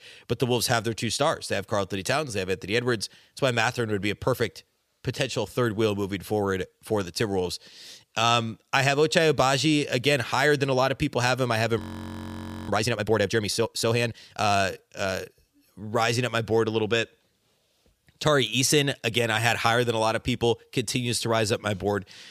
but the Wolves have their two stars they have Carl 30 towns they have Anthony Edwards that's why Matherin would be a perfect potential third wheel moving forward for the Timberwolves um, I have Ochay Obaji again, higher than a lot of people have him. I have him rising up my board. I have Jeremy so- Sohan uh, uh, rising up my board a little bit. Tari Eason again, I had higher than a lot of people, continues to rise up my board.